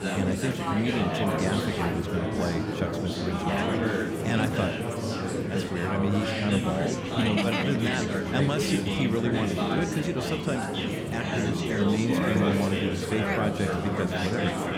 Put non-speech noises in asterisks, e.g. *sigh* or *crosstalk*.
and I think the comedian Jim Gaffigan was going to play Chuck Smith originally. Oh, really? And I thought that's weird. I mean, he's kind of bald, you know. *laughs* but other than that, unless he really wanted to do it, because you know sometimes actors in the mainstream will want to do these faith right. projects because of whatever.